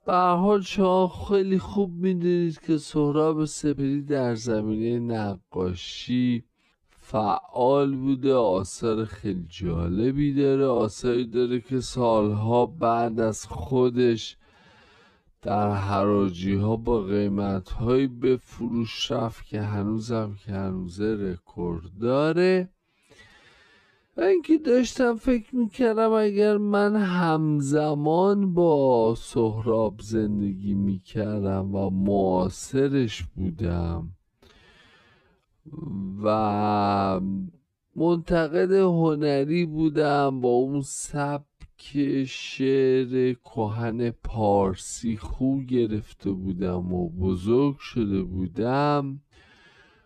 به حال شما خیلی خوب میدونید که سهراب سپری در زمینه نقاشی فعال بوده آثار خیلی جالبی داره آثاری داره که سالها بعد از خودش در حراجی ها با قیمت به فروش رفت که هنوزم که هنوزه رکورد داره من که داشتم فکر میکردم اگر من همزمان با سهراب زندگی میکردم و معاصرش بودم و منتقد هنری بودم با اون سبک شعر کهن پارسی خوب گرفته بودم و بزرگ شده بودم